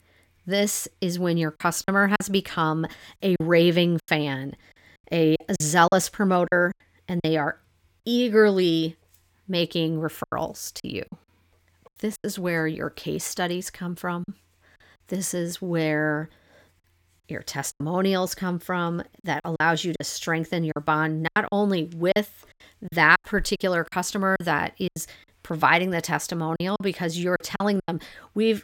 This is when your customer has become a raving fan, a zealous promoter, and they are eagerly making referrals to you. This is where your case studies come from. This is where your testimonials come from that allows you to strengthen your bond, not only with that particular customer that is providing the testimonial because you're telling them